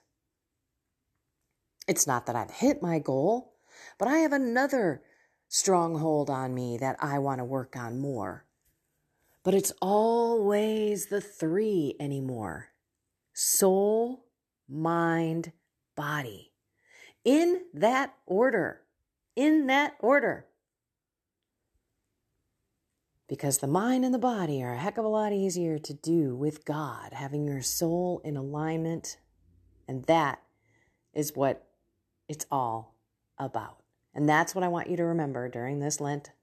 It's not that I've hit my goal, but I have another stronghold on me that I want to work on more. But it's always the three anymore soul, mind, body. In that order, in that order. Because the mind and the body are a heck of a lot easier to do with God, having your soul in alignment. And that is what it's all about. And that's what I want you to remember during this Lent